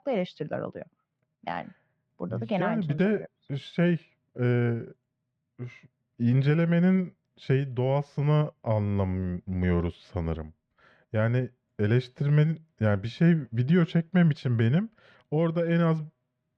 eleştiriler alıyor yani burada da genel yani bir de şey e, incelemenin şey doğasını anlamıyoruz sanırım. Yani eleştirmenin yani bir şey video çekmem için benim orada en az